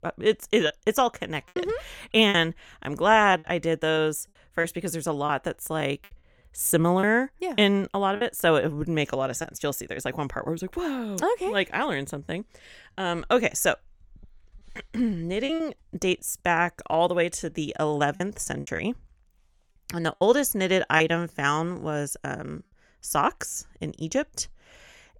it's it, it's all connected mm-hmm. and I'm glad I did those first because there's a lot that's like similar yeah. in a lot of it so it would make a lot of sense you'll see there's like one part where I was like whoa Okay. like I learned something um okay so knitting dates back all the way to the 11th century and the oldest knitted item found was um, socks in egypt